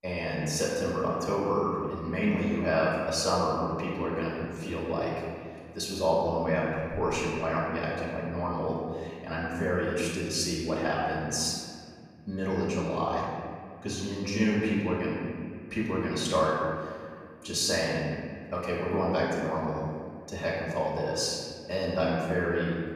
and September October and mainly you have a summer where people are going to feel like this was all blown way out of proportion why aren't we acting like normal and i'm very interested to see what happens middle of july cuz in june people are going people are going to start just saying okay we're going back to normal to heck with all this and i'm very